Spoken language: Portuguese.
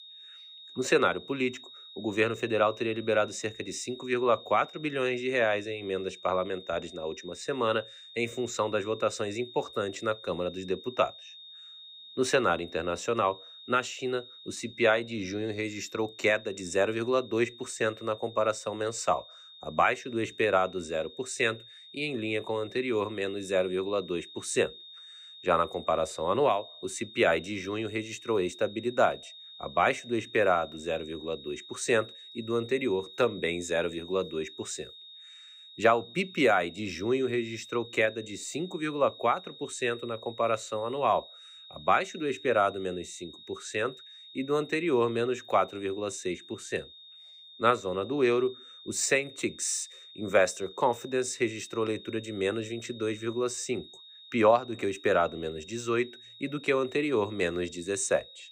No cenário político, o governo federal teria liberado cerca de 5,4 bilhões de reais em emendas parlamentares na última semana, em função das votações importantes na Câmara dos Deputados. No cenário internacional, na China, o CPI de junho registrou queda de 0,2% na comparação mensal, abaixo do esperado 0% e em linha com o anterior, menos 0,2%. Já na comparação anual, o CPI de junho registrou estabilidade, abaixo do esperado 0,2% e do anterior, também 0,2%. Já o PPI de junho registrou queda de 5,4% na comparação anual abaixo do esperado menos 5% e do anterior menos 4,6%. Na zona do euro, o Centix Investor Confidence registrou leitura de menos 22,5%, pior do que o esperado menos 18% e do que o anterior menos